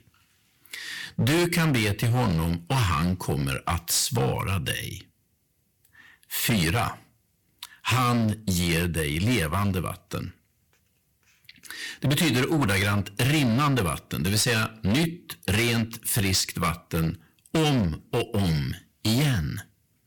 Du kan be till honom och han kommer att svara dig. 4. Han ger dig levande vatten. Det betyder ordagrant rinnande vatten, det vill säga nytt, rent, friskt vatten om och om Igen.